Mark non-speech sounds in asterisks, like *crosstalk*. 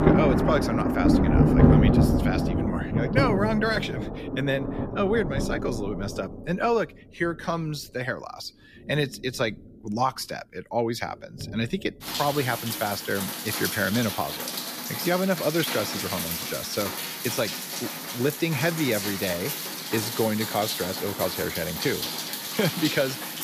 Go, oh, it's probably because I'm not fasting enough. Like, let me just fast even more. And you're like, no, wrong direction. And then, oh, weird, my cycle's a little bit messed up. And oh, look, here comes the hair loss. And it's it's like lockstep. It always happens. And I think it probably happens faster if you're paramenopausal. Because you have enough other stresses your hormones adjust. So it's like lifting heavy every day. Is going to cause stress. It'll cause hair shedding too, *laughs* because